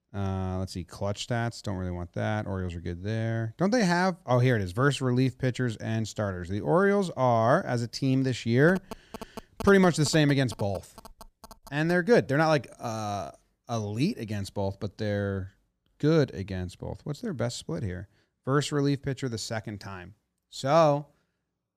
Uh, let's see clutch stats don't really want that Orioles are good there don't they have oh here it is versus relief pitchers and starters the Orioles are as a team this year pretty much the same against both and they're good they're not like uh, elite against both but they're good against both what's their best split here first relief pitcher the second time so